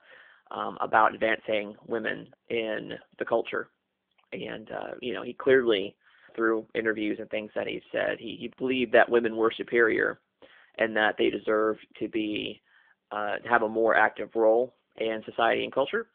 um, about advancing women in the culture and uh, you know he clearly through interviews and things that he've said, he said he believed that women were superior and that they deserved to be uh, to have a more active role in society and culture